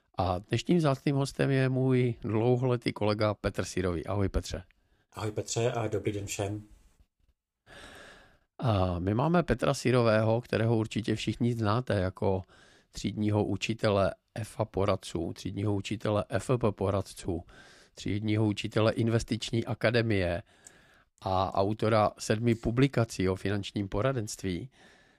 A dnešním zácným hostem je můj dlouholetý kolega Petr Sirový. Ahoj Petře. Ahoj Petře a dobrý den všem. A my máme Petra Sirového, kterého určitě všichni znáte jako třídního učitele FAP poradců, třídního učitele FP poradců, třídního učitele investiční akademie, a autora sedmi publikací o finančním poradenství,